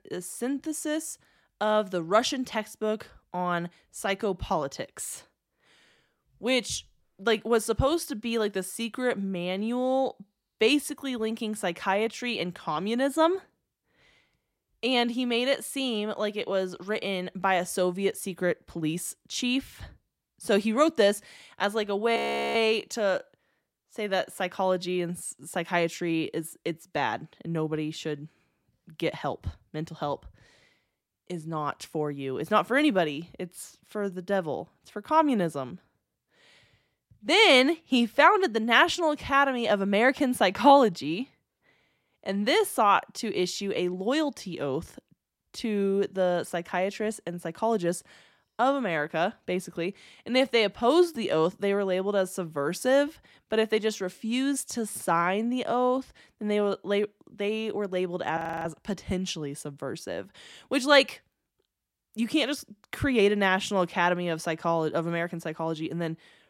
a synthesis of the russian textbook on psychopolitics which like was supposed to be like the secret manual basically linking psychiatry and communism and he made it seem like it was written by a soviet secret police chief so he wrote this as like a way to say that psychology and ps- psychiatry is it's bad and nobody should get help mental help is not for you. It's not for anybody. It's for the devil. It's for communism. Then he founded the National Academy of American Psychology. And this sought to issue a loyalty oath to the psychiatrists and psychologists of America, basically. And if they opposed the oath, they were labeled as subversive. But if they just refused to sign the oath, then they were labeled as potentially subversive, which, like, you can't just create a national academy of psychology of american psychology and then